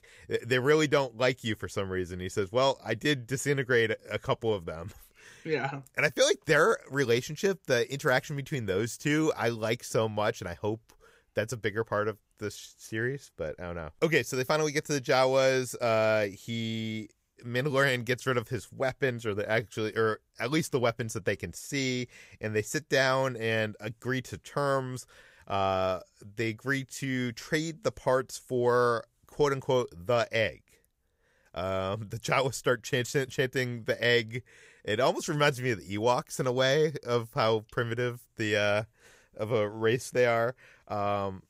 they really don't like you for some reason he says well i did disintegrate a couple of them yeah and i feel like their relationship the interaction between those two i like so much and i hope that's a bigger part of this series but i don't know okay so they finally get to the jawas uh, he mandalorian gets rid of his weapons or the actually or at least the weapons that they can see and they sit down and agree to terms uh, they agree to trade the parts for quote unquote the egg. Um, the child will start chanting, chanting the egg. It almost reminds me of the Ewoks in a way of how primitive the uh of a race they are. Um,